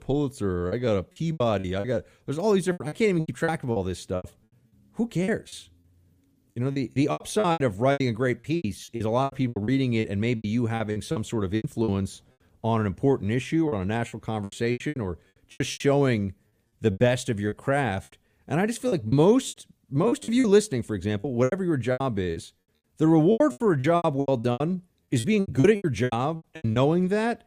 pulitzer i got a peabody i got there's all these different i can't even keep track of all this stuff who cares you know the, the upside of writing a great piece is a lot of people reading it and maybe you having some sort of influence on an important issue or on a national conversation or just showing the best of your craft and i just feel like most most of you listening for example whatever your job is the reward for a job well done is being good at your job and knowing that,